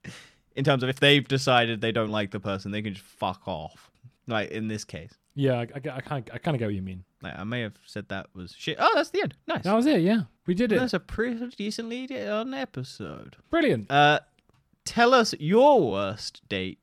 in terms of if they've decided they don't like the person, they can just fuck off. Like in this case. Yeah, I, I, I kind of I get what you mean. Like I may have said that was shit. Oh, that's the end. Nice. That was it. Yeah, we did and it. That's a pretty decently on episode. Brilliant. Uh Tell us your worst